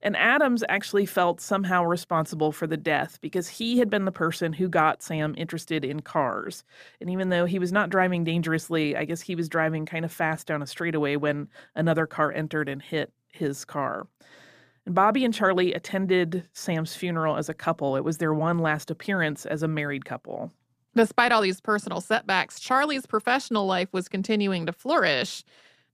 And Adams actually felt somehow responsible for the death because he had been the person who got Sam interested in cars. And even though he was not driving dangerously, I guess he was driving kind of fast down a straightaway when another car entered and hit his car. Bobby and Charlie attended Sam's funeral as a couple. It was their one last appearance as a married couple. Despite all these personal setbacks, Charlie's professional life was continuing to flourish.